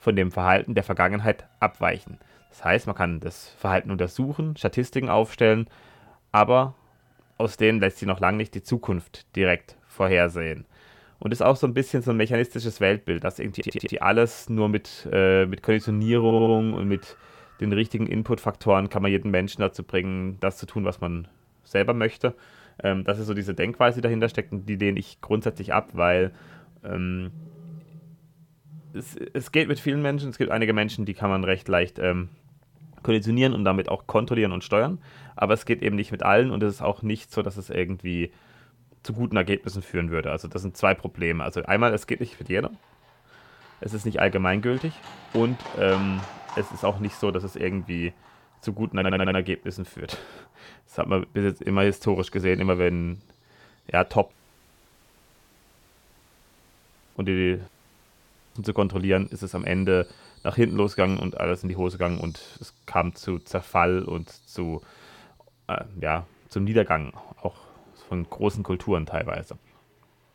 von dem Verhalten der Vergangenheit abweichen. Das heißt, man kann das Verhalten untersuchen, Statistiken aufstellen, aber aus denen lässt sich noch lange nicht die Zukunft direkt vorhersehen. Und ist auch so ein bisschen so ein mechanistisches Weltbild, dass irgendwie alles nur mit, äh, mit Konditionierung und mit den richtigen Inputfaktoren kann man jeden Menschen dazu bringen, das zu tun, was man selber möchte. Ähm, das ist so diese Denkweise dahinter steckt die lehne ich grundsätzlich ab, weil ähm, es, es geht mit vielen Menschen, es gibt einige Menschen, die kann man recht leicht ähm, konditionieren und damit auch kontrollieren und steuern. Aber es geht eben nicht mit allen und es ist auch nicht so, dass es irgendwie zu guten Ergebnissen führen würde. Also das sind zwei Probleme. Also einmal es geht nicht für Jeder, es ist nicht allgemeingültig und ähm, es ist auch nicht so, dass es irgendwie zu guten Ergebnissen führt. Das hat man bis jetzt immer historisch gesehen. Immer wenn ja Top und die, Menschen zu kontrollieren, ist es am Ende nach hinten losgegangen und alles in die Hose gegangen und es kam zu Zerfall und zu äh, ja, zum Niedergang auch. Von großen Kulturen teilweise.